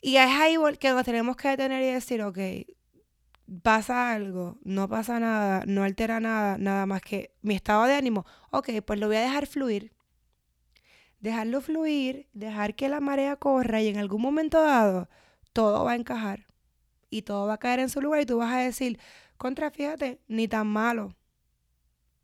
Y es ahí que nos tenemos que detener y decir: Ok, pasa algo, no pasa nada, no altera nada, nada más que mi estado de ánimo. Ok, pues lo voy a dejar fluir dejarlo fluir dejar que la marea corra y en algún momento dado todo va a encajar y todo va a caer en su lugar y tú vas a decir contra fíjate ni tan malo